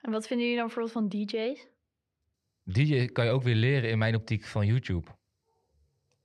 En wat vinden jullie dan bijvoorbeeld van DJs? DJ kan je ook weer leren in mijn optiek van YouTube.